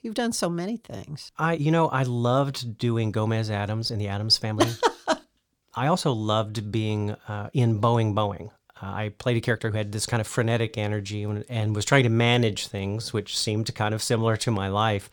You've done so many things. I, you know, I loved doing Gomez Adams in the Adams Family. I also loved being uh, in Boeing Boeing. Uh, I played a character who had this kind of frenetic energy and, and was trying to manage things, which seemed kind of similar to my life.